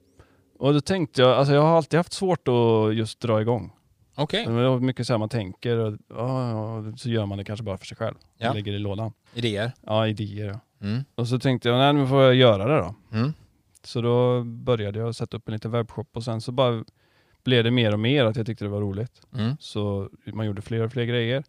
Och då tänkte jag, alltså jag har alltid haft svårt att just dra igång. Det okay. är mycket så här man tänker och så gör man det kanske bara för sig själv. Ja. Lägger det i lådan. Ideer. Ja, idéer. Ja, mm. Och så tänkte jag när får jag göra det då. Mm. Så då började jag sätta upp en liten webbshop och sen så bara blev det mer och mer att jag tyckte det var roligt. Mm. Så man gjorde fler och fler grejer.